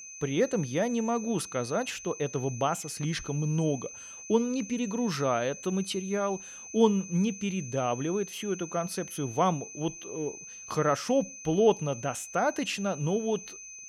При этом я не могу сказать, что этого баса слишком много. Он не перегружает материал, он не передавливает всю эту концепцию. Вам вот хорошо, плотно, достаточно, но вот